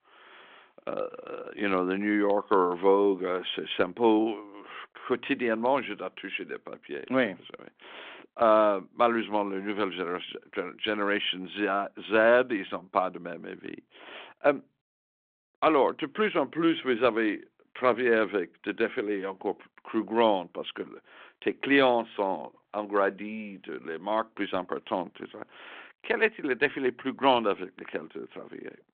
Uh, you know, the New Yorker, Vogue, uh, c'est simple. Quotidiennement, je dois toucher des papiers. Oui. Uh, malheureusement, les nouvelles générations gê- gê- Z, Z, ils n'ont pas de même avis. Um, alors, de plus en plus, vous avez travaillé avec des défilés encore plus grands parce que le, tes clients sont engradis, de les marques plus importantes. Tout ça. Quel était le défilé plus grand avec lequel tu as